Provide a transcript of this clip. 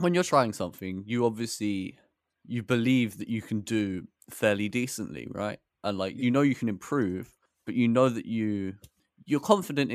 when you're trying something you obviously you believe that you can do fairly decently right and like you know you can improve but you know that you you're confident